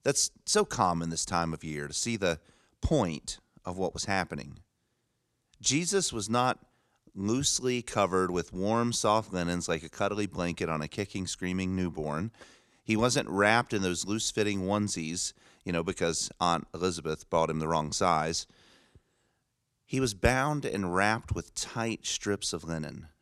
that's so common this time of year to see the point of what was happening jesus was not loosely covered with warm soft linens like a cuddly blanket on a kicking screaming newborn he wasn't wrapped in those loose fitting onesies you know because aunt elizabeth bought him the wrong size he was bound and wrapped with tight strips of linen